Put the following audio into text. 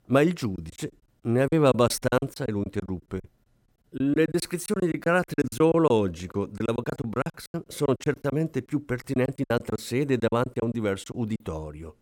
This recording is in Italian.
ma il giudice ne aveva abbastanza e lo interruppe. Le descrizioni di carattere zoologico dell'avvocato Braxman sono certamente più pertinenti in altra sede davanti a un diverso uditorio.